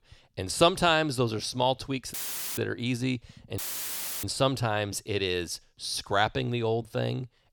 And sometimes those are small tweaks that are easy, and sometimes it is scrapping the old thing